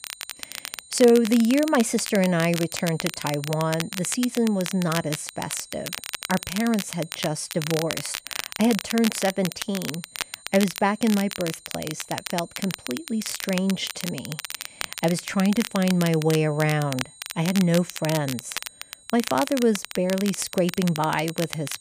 So, the year my sister and I returned to Taiwan, the season was not as festive. Our parents had just divorced. I had turned 17. I was back in my birthplace that felt completely strange to me. I was trying to find my way around, I had no friends. My father was barely scraping by with his